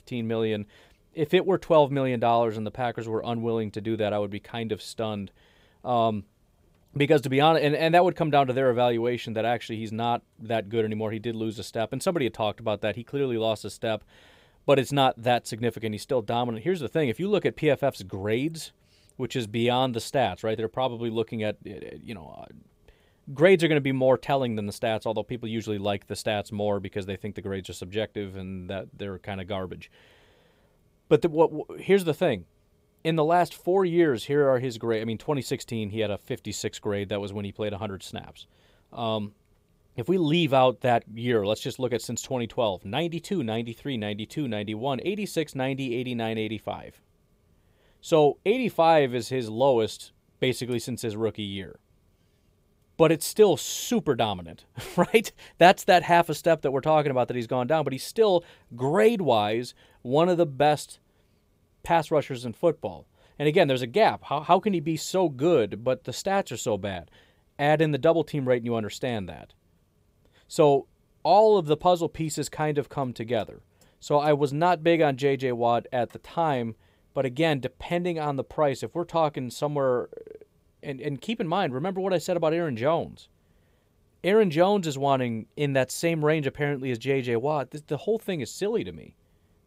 million, if it were 12 million dollars and the Packers were unwilling to do that, I would be kind of stunned. Um because to be honest, and, and that would come down to their evaluation that actually he's not that good anymore. He did lose a step. And somebody had talked about that. He clearly lost a step, but it's not that significant. He's still dominant. Here's the thing if you look at PFF's grades, which is beyond the stats, right, they're probably looking at, you know, uh, grades are going to be more telling than the stats, although people usually like the stats more because they think the grades are subjective and that they're kind of garbage. But the, what here's the thing. In the last four years, here are his grade. I mean, 2016, he had a 56 grade. That was when he played 100 snaps. Um, if we leave out that year, let's just look at since 2012: 92, 93, 92, 91, 86, 90, 89, 85. So 85 is his lowest basically since his rookie year. But it's still super dominant, right? That's that half a step that we're talking about that he's gone down. But he's still grade-wise one of the best. Pass rushers in football. And again, there's a gap. How, how can he be so good, but the stats are so bad? Add in the double team rate, and you understand that. So all of the puzzle pieces kind of come together. So I was not big on JJ Watt at the time, but again, depending on the price, if we're talking somewhere, and, and keep in mind, remember what I said about Aaron Jones. Aaron Jones is wanting in that same range apparently as JJ Watt. This, the whole thing is silly to me.